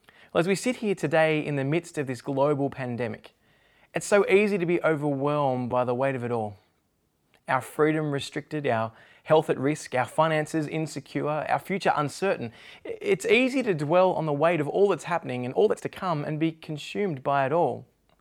Well, as we sit here today in the midst of this global pandemic it's so easy to be overwhelmed by the weight of it all. Our freedom restricted, our health at risk, our finances insecure, our future uncertain. It's easy to dwell on the weight of all that's happening and all that's to come and be consumed by it all.